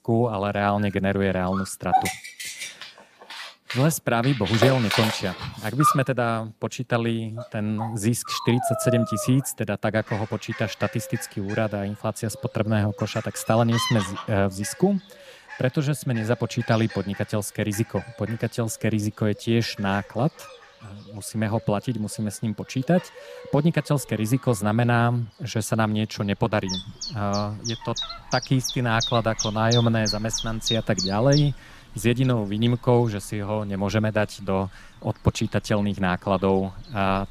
ale reálne generuje reálnu stratu. Zlé správy bohužiaľ nekončia. Ak by sme teda počítali ten zisk 47 tisíc, teda tak, ako ho počíta štatistický úrad a inflácia spotrebného koša, tak stále nie sme v zisku pretože sme nezapočítali podnikateľské riziko. Podnikateľské riziko je tiež náklad, musíme ho platiť, musíme s ním počítať. Podnikateľské riziko znamená, že sa nám niečo nepodarí. Je to taký istý náklad ako nájomné zamestnanci a tak ďalej, s jedinou výnimkou, že si ho nemôžeme dať do odpočítateľných nákladov, a